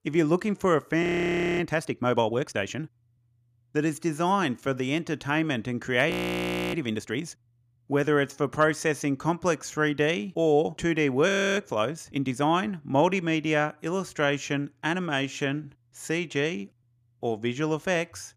If you're looking for a fantastic mobile workstation, that is designed for the entertainment and creative industries whether it's for processing complex 3d or 2d workflows in design multimedia illustration animation cg or visual effects